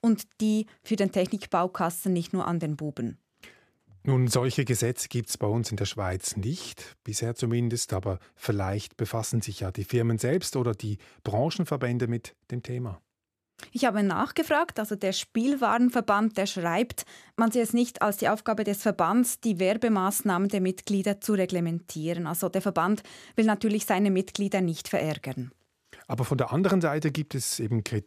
und die für den Technikbaukasten nicht nur an den Buben. Nun, solche Gesetze gibt es bei uns in der Schweiz nicht, bisher zumindest, aber vielleicht befassen sich ja die Firmen selbst oder die Branchenverbände mit dem Thema. Ich habe nachgefragt, also der Spielwarenverband, der schreibt, man sieht es nicht als die Aufgabe des Verbands, die Werbemaßnahmen der Mitglieder zu reglementieren. Also der Verband will natürlich seine Mitglieder nicht verärgern. Aber von der anderen Seite gibt es eben